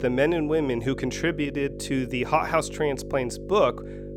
the men and women who contributed to the Hot House Transplants book